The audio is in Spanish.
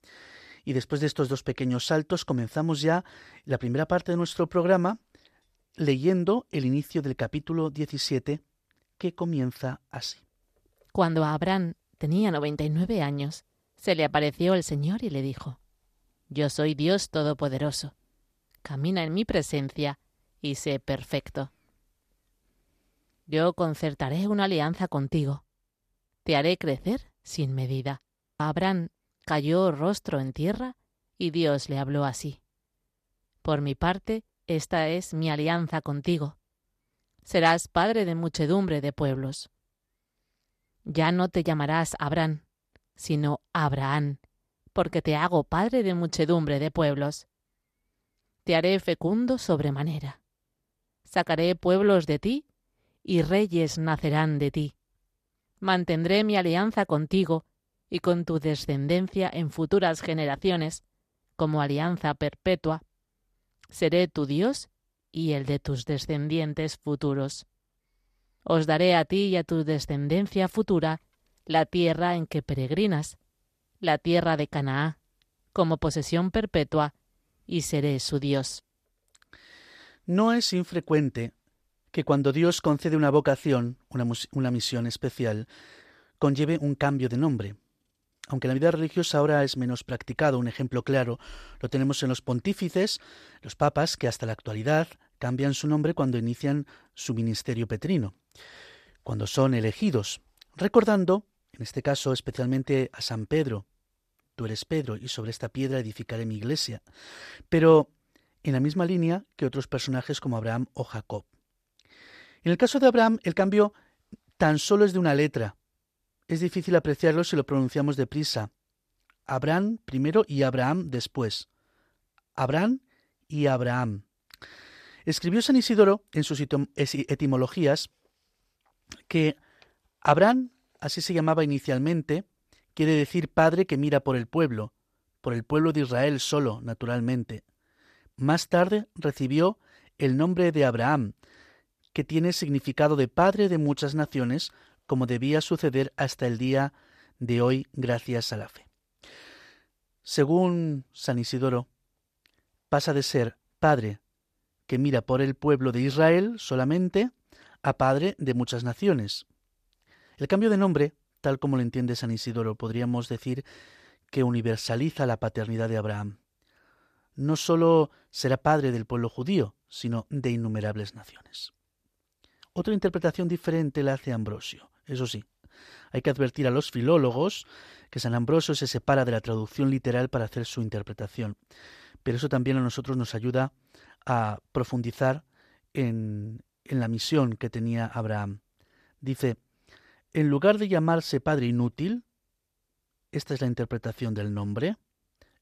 Y después de estos dos pequeños saltos comenzamos ya la primera parte de nuestro programa. Leyendo el inicio del capítulo 17, que comienza así: Cuando Abraham tenía noventa y nueve años, se le apareció el Señor y le dijo: Yo soy Dios Todopoderoso, camina en mi presencia y sé perfecto. Yo concertaré una alianza contigo, te haré crecer sin medida. Abraham cayó rostro en tierra y Dios le habló así: Por mi parte, esta es mi alianza contigo. Serás padre de muchedumbre de pueblos. Ya no te llamarás Abraham, sino Abraham, porque te hago padre de muchedumbre de pueblos. Te haré fecundo sobremanera. Sacaré pueblos de ti y reyes nacerán de ti. Mantendré mi alianza contigo y con tu descendencia en futuras generaciones, como alianza perpetua, Seré tu Dios y el de tus descendientes futuros. Os daré a ti y a tu descendencia futura la tierra en que peregrinas, la tierra de Canaá, como posesión perpetua, y seré su Dios. No es infrecuente que cuando Dios concede una vocación, una, mus- una misión especial, conlleve un cambio de nombre. Aunque la vida religiosa ahora es menos practicada, un ejemplo claro lo tenemos en los pontífices, los papas, que hasta la actualidad cambian su nombre cuando inician su ministerio petrino, cuando son elegidos. Recordando, en este caso especialmente, a San Pedro. Tú eres Pedro y sobre esta piedra edificaré mi iglesia. Pero en la misma línea que otros personajes como Abraham o Jacob. En el caso de Abraham, el cambio tan solo es de una letra. Es difícil apreciarlo si lo pronunciamos deprisa. Abraham primero y Abraham después. Abraham y Abraham. Escribió San Isidoro en sus etimologías que Abraham, así se llamaba inicialmente, quiere decir padre que mira por el pueblo, por el pueblo de Israel solo, naturalmente. Más tarde recibió el nombre de Abraham, que tiene significado de padre de muchas naciones como debía suceder hasta el día de hoy gracias a la fe. Según San Isidoro, pasa de ser padre, que mira por el pueblo de Israel solamente, a padre de muchas naciones. El cambio de nombre, tal como lo entiende San Isidoro, podríamos decir que universaliza la paternidad de Abraham. No solo será padre del pueblo judío, sino de innumerables naciones. Otra interpretación diferente la hace Ambrosio. Eso sí, hay que advertir a los filólogos que San Ambroso se separa de la traducción literal para hacer su interpretación. Pero eso también a nosotros nos ayuda a profundizar en, en la misión que tenía Abraham. Dice, en lugar de llamarse padre inútil, esta es la interpretación del nombre,